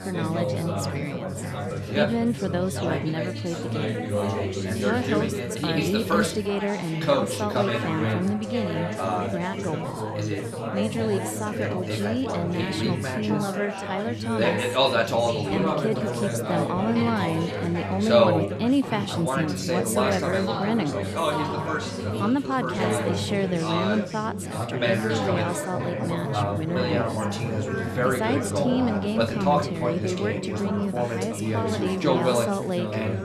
knowledge and experience, even for those who have never played the game. Your hosts are lead instigator and Real Salt Lake fan from the beginning, Brant Goebel, Major League Soccer OG and national team lover Tyler Thomas, and the kid who keeps them all in line and the only one with any fashion sense whatsoever, Brennan Goebel. On the podcast, they share their random thoughts after every Real Salt Lake match, win or lose. Besides team and game commentary, they work to bring you the highest quality Real Salt Lake